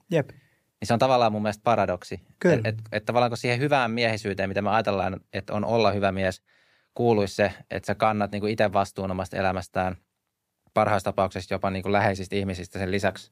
Jep. Se on tavallaan mun mielestä paradoksi. Kyllä. Että, että tavallaan kun siihen hyvään miehisyyteen, mitä me ajatellaan, että on olla hyvä mies, kuuluisi se, että sä kannat itse vastuun omasta elämästään parhaissa tapauksessa jopa läheisistä ihmisistä sen lisäksi.